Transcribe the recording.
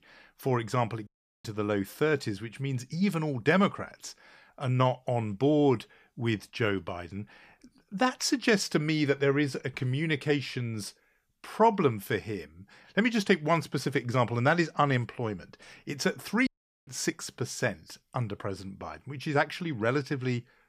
for example, it into the low thirties, which means even all Democrats are not on board with Joe Biden. That suggests to me that there is a communications problem for him. Let me just take one specific example, and that is unemployment. It's at 3.6% under President Biden, which is actually relatively